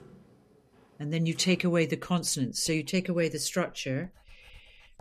and then you take away the consonants, so you take away the structure,